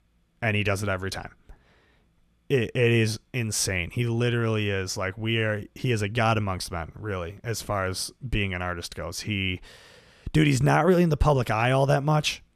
And he does it every time. It, it is insane. He literally is like, we are, he is a god amongst men, really, as far as being an artist goes. He, dude, he's not really in the public eye all that much,